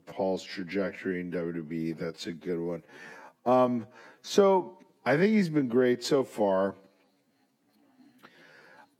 Paul's trajectory in WWE." That's a good one. Um, so I think he's been great so far.